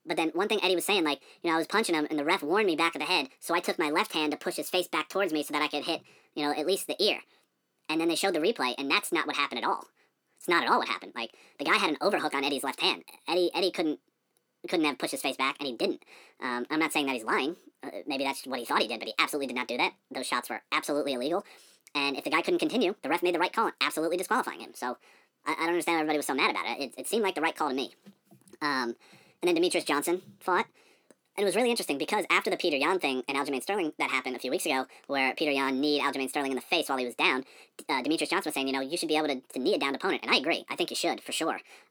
but then one thing eddie was saying like you know i was punching him and the ref warned me back of the head so i took my left hand to push his face back towards me so that i could hit you know at least the ear and then they showed the replay and that's not what happened at all it's not at all what happened like the guy had an overhook on eddie's left hand eddie eddie couldn't couldn't have pushed his face back and he didn't um, i'm not saying that he's lying Maybe that's what he thought he did, but he absolutely did not do that. Those shots were absolutely illegal. And if the guy couldn't continue, the ref made the right call, absolutely disqualifying him. So I, I don't understand why everybody was so mad about it. it. It seemed like the right call to me. Um, And then Demetrius Johnson fought. And it was really interesting because after the Peter Yan thing and Aljamain Sterling that happened a few weeks ago where Peter Yan kneed Aljamain Sterling in the face while he was down... Uh, Demetrius Johnson was saying, you know, you should be able to, to knee a downed opponent. And I agree. I think you should for sure.